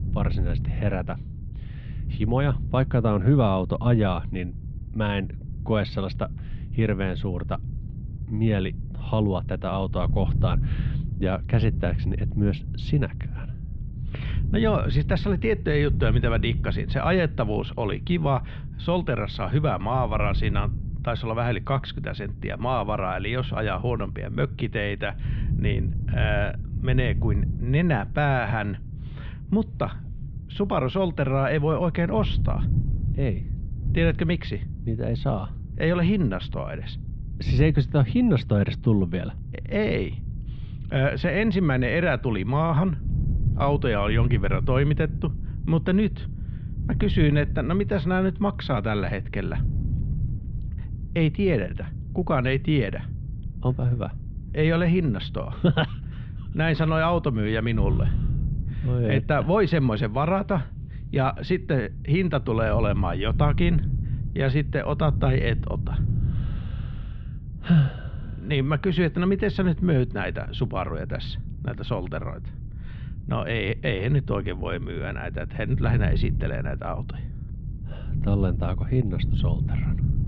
varsinaisesti herätä himoja. Vaikka tämä on hyvä auto ajaa, niin mä en koe sellaista hirveän suurta mieli halua tätä autoa kohtaan. Ja käsittääkseni, että myös sinäkään. No joo, siis tässä oli tiettyjä juttuja, mitä mä dikkasin. Se ajettavuus oli kiva. Solterassa on hyvä maavara. Siinä on, taisi olla vähäli 20 senttiä maavaraa, eli jos ajaa huonompia mökkiteitä, niin äh, menee kuin nenä päähän. Mutta Subaru Solteraa ei voi oikein ostaa. Ei. Tiedätkö miksi? Niitä ei saa. Ei ole hinnastoa edes. Siis eikö sitä ole hinnastoa edes tullut vielä? Ei. Se ensimmäinen erä tuli maahan. Autoja on jonkin verran toimitettu, mutta nyt mä kysyin, että no mitäs näin nyt maksaa tällä hetkellä? Ei tiedetä. Kukaan ei tiedä. Onpa hyvä. Ei ole hinnastoa. Näin sanoi automyyjä minulle. Moi, että, että voi semmoisen varata ja sitten hinta tulee olemaan jotakin ja sitten ota tai et ota. Niin mä kysyin, että no miten sä nyt myyt näitä Subaruja tässä, näitä Solteroita? No ei, ei he nyt oikein voi myyä näitä, että he nyt lähinnä esittelee näitä autoja. Tallentaako hinnasto solteran?